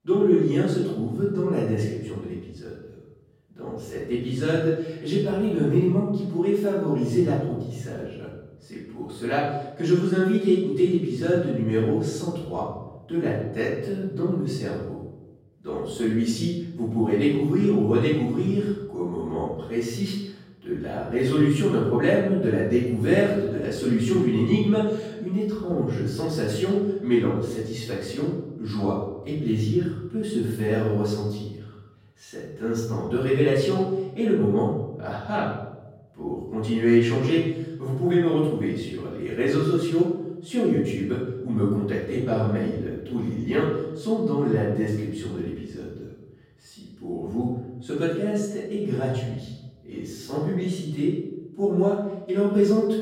dont le lien se trouve dans la description de l'épisode. Dans cet épisode, j'ai parlé d'un élément qui pourrait favoriser l'apprentissage. C'est pour cela que je vous invite à écouter l'épisode numéro 103, De la tête dans le cerveau. Dans celui-ci, vous pourrez découvrir ou redécouvrir qu'au moment précis, de la résolution d'un problème, de la découverte, de la solution d'une énigme, une étrange sensation mêlant satisfaction joie et plaisir peut se faire ressentir. Cet instant de révélation est le moment « Ah ah !» Pour continuer à échanger, vous pouvez me retrouver sur les réseaux sociaux, sur Youtube ou me contacter par mail. Tous les liens sont dans la description de l'épisode. Si pour vous, ce podcast est gratuit et sans publicité, pour moi, il représente